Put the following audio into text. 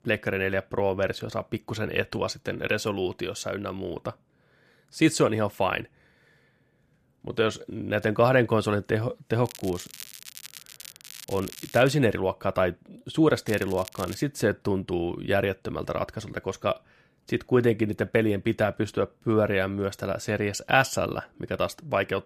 Plekkari 4 Pro-versio saa pikkusen etua sitten resoluutiossa ynnä muuta. Sitten se on ihan fine. Mutta jos näiden kahden konsolin teho- tehokkuus on täysin eri luokkaa tai suuresti eri luokkaa, niin sitten se tuntuu järjettömältä ratkaisulta, koska sitten kuitenkin niiden pelien pitää pystyä pyöriä myös tällä Series S-llä, mikä taas